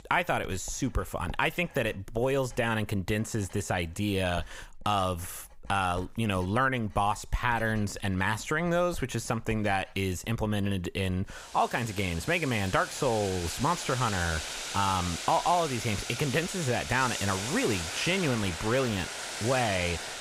i thought it was super fun i think that it boils down and condenses this idea of uh, you know learning boss patterns and mastering those which is something that is implemented in all kinds of games mega man dark souls monster hunter um, all, all of these games it condenses that down in a really genuinely brilliant way